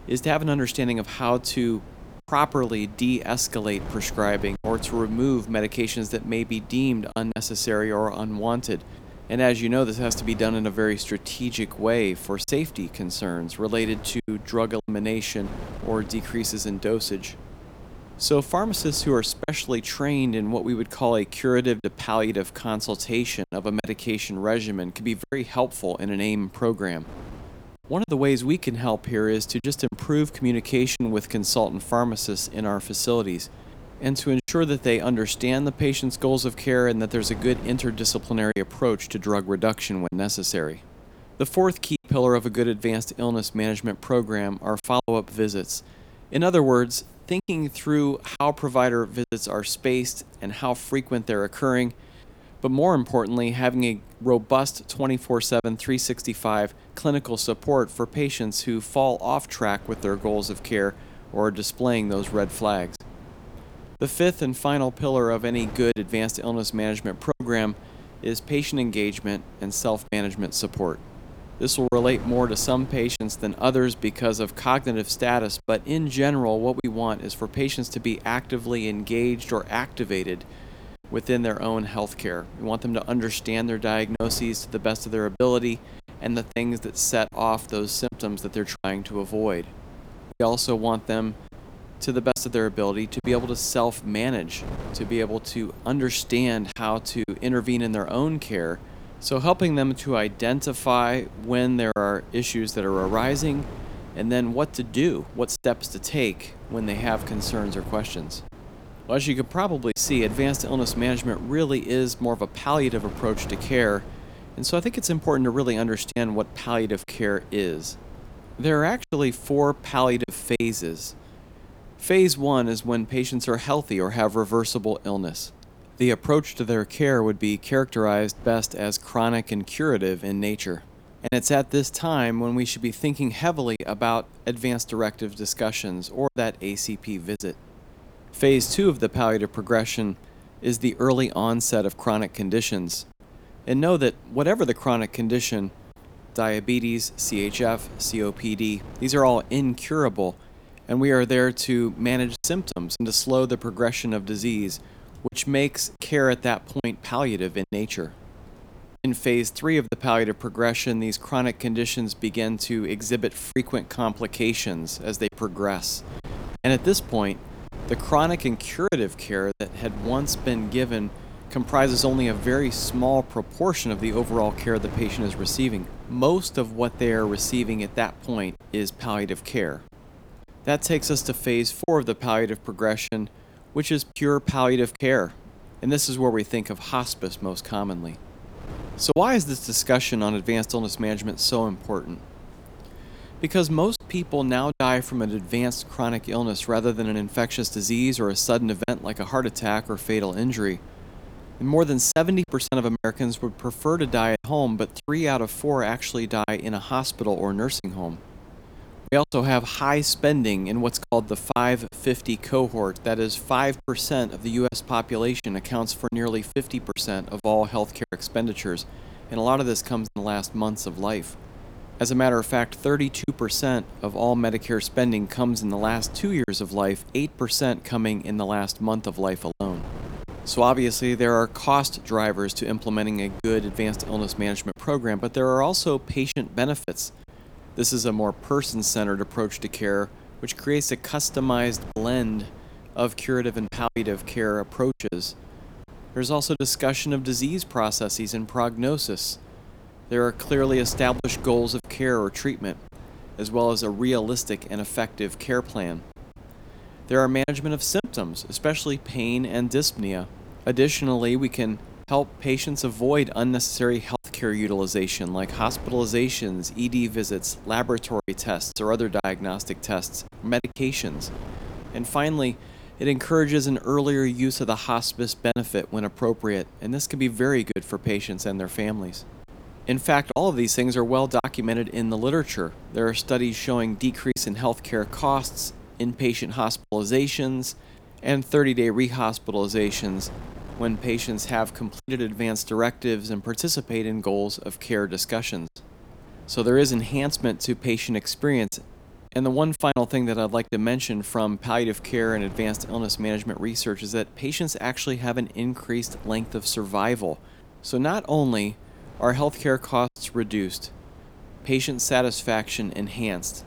is to have an understanding of how to properly de escalate prescribing or to remove medications that may be deemed unnecessary or unwanted. And as you know, this has to be done in a very strategic way for safety concerns related to drug elimination or decreases in dosage. So, pharmacists who are specially trained in what we would call a curative to palliative consultation of a medication regimen can be very helpful in an AIM program. One of the ways we can help here is to just improve communication with consultant pharmacists in our facilities. And to ensure that they understand the patient's goals of care and that there's a good interdisciplinary approach to drug reduction when necessary. The fourth key pillar of a good advanced illness management program are follow up visits. In other words, thinking through how provider visits are spaced and how frequent they're occurring, but more importantly, having a robust 24 7, 365 clinical support for patients who fall off track with their goals of care or are displaying those red flags the fifth and final pillar of any good advanced illness management program is patient engagement and self-management support this will relate more to some patients than others because of cognitive status but in general what we want is for patients to be actively engaged or activated within their own health care we want them to understand their diagnoses to the best of their ability and the things that set off those symptoms that they're trying to avoid we also want them to the best of their ability to be able to self manage, to be able to understand how to intervene in their own care. So, helping them to identify when there are issues that are arising and then what to do, what steps to take when they have concerns or questions. Well, as you can probably see, advanced illness management really is more of a palliative approach to care. And so, I think it's important to really understand what palliative care is. There are actually four palliative phases. Phase 1 is when patients are healthy or have reversible illness. The approach to their care would be characterized best as chronic and curative in nature. And it's at this time when we should be thinking heavily about advanced directive discussions or that ACP visit. Phase 2 of the palliative progression is the early onset of chronic conditions. And know that whatever the chronic condition, diabetes, CHF, COPD, these are all incurable. And we are there to manage symptoms and to slow the progression of disease, which makes care at that point palliative in nature. In phase three of the palliative progression, these chronic conditions begin to exhibit frequent complications as they progress. And at this point, the chronic and curative care that had once been given comprises only a very small proportion of the overall care the patient is receiving. Most of what they are receiving at that point is palliative care. That takes us to phase four of the palliative progression, which is pure palliative care. And this is where we think of hospice most commonly. So, why is this discussion on advanced illness management so important? Because most people now die from an advanced chronic illness rather than an infectious disease or a sudden event like a heart attack or fatal injury. And more than 70% of Americans would prefer to die at home, but three out of four actually die in a hospital or nursing home. We also have high spending in what's called the 550 cohort. That is, 5% of the US population accounts for nearly 50% of all healthcare expenditures. And a lot of this comes in the last months of life. As a matter of fact, 32% of all Medicare spending comes in the last two years of life, 8% coming in the last month of life alone. So obviously, there are cost drivers to implementing a good advanced illness management program, but there are also patient benefits. This is a more person centered approach to care, which creates a customized blend of curative and palliative care approaches. There's also discussion of disease processes and prognosis. There are clearly established goals of care or treatment, as well as a realistic and effective care plan. There are management of symptoms, especially pain and dyspnea. Additionally, we can Help patients avoid unnecessary healthcare utilization like hospitalizations, ED visits, laboratory tests, or other diagnostic tests, medications. And finally, it encourages an earlier use of the hospice benefit when appropriate, and this can be very good for patients and their families. In fact, all of these things are well documented in the literature. There are studies showing decrease in healthcare costs, inpatient hospitalizations, and 30-day rehospitalizations. When patients have completed advanced directives and participate in goals of care discussions. So, there is enhancement to patient experience. And the one final thing that I'd like to mention from palliative care and advanced illness management research is that patients actually have an increased length of survival. So, not only are healthcare costs reduced, patient satisfaction enhanced,